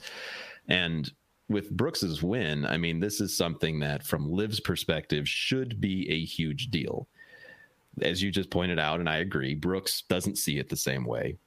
and with brooks's win i mean this is something that from live's perspective should be a huge deal as you just pointed out and i agree brooks doesn't see it the same way